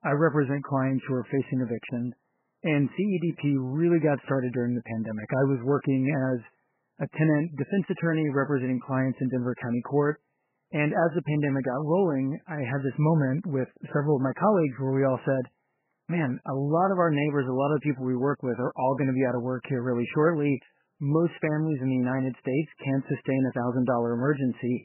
I represent clients who are facing eviction. And CEDP really got started during the pandemic. I was working as a tenant defense attorney representing clients in denver county court and as the pandemic got rolling i had this moment with several of my colleagues where we all said man a lot of our neighbors a lot of the people we work with are all going to be out of work here really shortly most families in the united states can't sustain a thousand dollar emergency